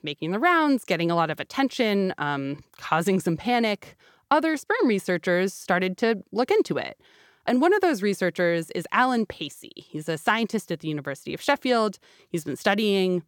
making the rounds, getting a lot of attention, um, causing some panic, other sperm researchers started to look into it, and one of those researchers is Alan Pacey. He's a scientist at the University of Sheffield. He's been studying